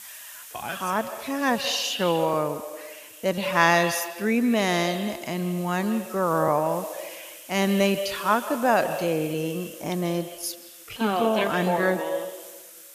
Five podcast seconds. show that has three men and one girl and they talk about dating and it's people oh, under